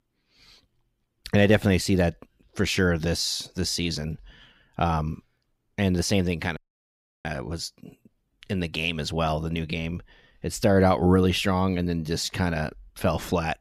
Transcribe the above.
and i definitely see that for sure this this season um and the same thing kind of was in the game as well the new game it started out really strong and then just kind of fell flat